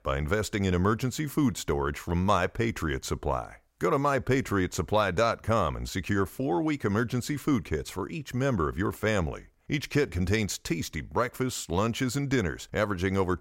by investing in emergency food storage from My Patriot Supply. Go to MyPatriotsupply.com and secure four week emergency food kits for each member of your family. Each kit contains tasty breakfasts, lunches, and dinners, averaging over